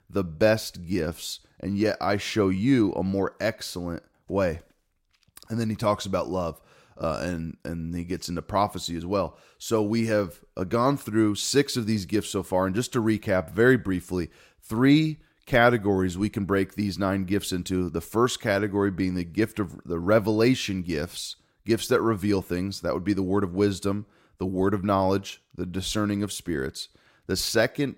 the best gifts and yet i show you a more excellent way and then he talks about love uh, and, and he gets into prophecy as well. So, we have uh, gone through six of these gifts so far. And just to recap very briefly, three categories we can break these nine gifts into. The first category being the gift of the revelation gifts, gifts that reveal things. That would be the word of wisdom, the word of knowledge, the discerning of spirits. The second